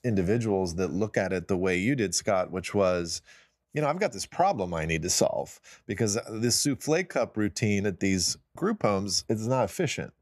individuals that look at it the way you did scott which was you know i've got this problem i need to solve because this souffle cup routine at these group homes is not efficient